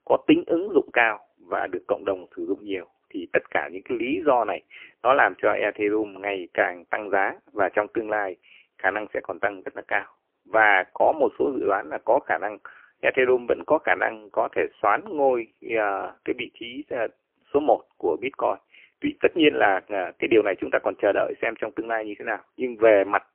có tính ứng dụng cao và được cộng đồng sử dụng nhiều. Thì tất cả những cái lý do này nó làm cho Ethereum ngày càng tăng giá và trong tương lai khả năng sẽ còn tăng rất là cao. Và có một số dự đoán là có khả năng, Ethereum vẫn có khả năng có thể xoán ngôi uh, cái vị trí uh, số 1 của Bitcoin. Tuy tất nhiên là uh, cái điều này chúng ta còn chờ đợi xem trong tương lai như thế nào. Nhưng về mặt